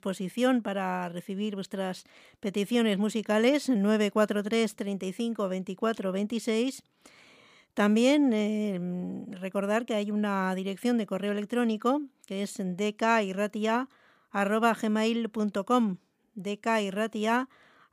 para recibir vuestras peticiones musicales, 943-352426, también eh, recordar que hay una dirección de correo electrónico que es decairratia.com decairratia.com